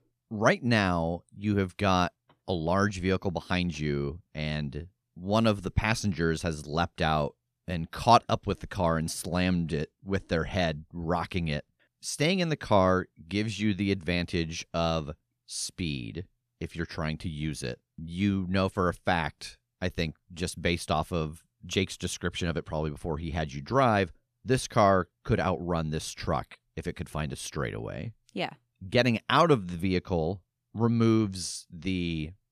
Right now, you have got a large vehicle behind you and one of the passengers has leapt out and caught up with the car and slammed it with their head rocking it. Staying in the car gives you the advantage of speed if you're trying to use it. You know for a fact, I think, just based off of Jake's description of it, probably before he had you drive, this car could outrun this truck if it could find a straightaway. Yeah. Getting out of the vehicle removes the